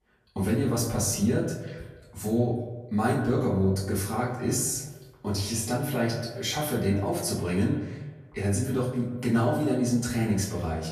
und wenn hier was passiert, wo mein Bürgermut gefragt ist… Und ich es dann vielleicht schaffe, den aufzubringen, ja, dann sind wir doch g- genau wieder in diesem Trainingsbereich.